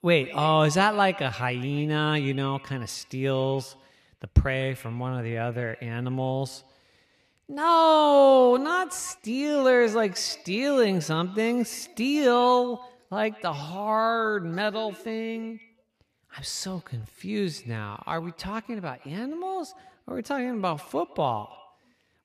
wait oh is that like a hyena you know kind of steals the prey from one of the other animals no not stealers like stealing something steal like the hard metal thing, I'm so confused now. Are we talking about animals? Or are we talking about football?